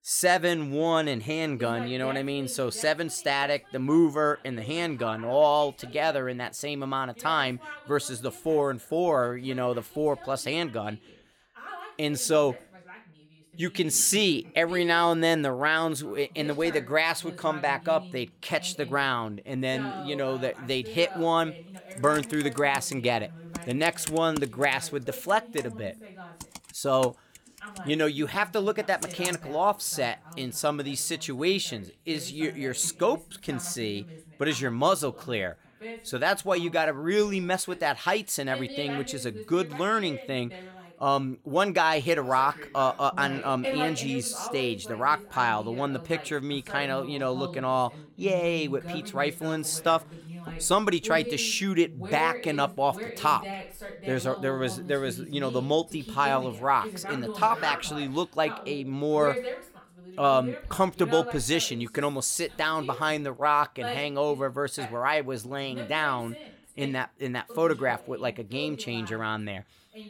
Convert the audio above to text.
seven one and handgun you know what i mean so seven static the mover and the handgun all together in that same amount of time versus the four and four you know the four plus handgun and so you can see every now and then the rounds in the way the grass would come back up they'd catch the ground and then you know that they'd hit one burn through the grass and get it the next one the grass would deflect it a bit so you know, you have to look at that mechanical offset in some of these situations. Is your, your scope can see, but is your muzzle clear? So that's why you got to really mess with that heights and everything, which is a good learning thing. Um, one guy hit a rock uh, uh, on um, Angie's stage, the rock pile, the one, the picture of me kind of, you know, looking all yay with Pete's rifle and stuff. Somebody tried to shoot it back and up off the top. There's a, there, was, there was, you know, the multi-pile of rocks. in the top actually looked like a more um, comfortable position. You can almost sit down behind the rock and hang over versus where I was laying down in that, in that photograph with like a game changer on there.